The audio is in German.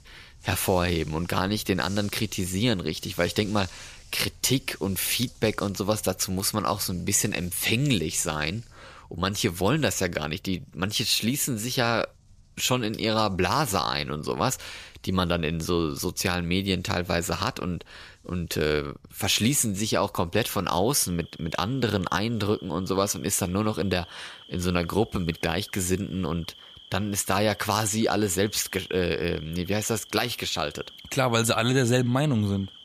hervorheben und gar nicht den anderen kritisieren richtig, weil ich denke mal, Kritik und Feedback und sowas, dazu muss man auch so ein bisschen empfänglich sein. Und manche wollen das ja gar nicht. Die, manche schließen sich ja schon in ihrer Blase ein und sowas, die man dann in so sozialen Medien teilweise hat und, und, äh, verschließen sich ja auch komplett von außen mit, mit anderen Eindrücken und sowas und ist dann nur noch in der, in so einer Gruppe mit Gleichgesinnten und, dann ist da ja quasi alle selbst, äh, wie heißt das, gleichgeschaltet. Klar, weil sie alle derselben Meinung sind.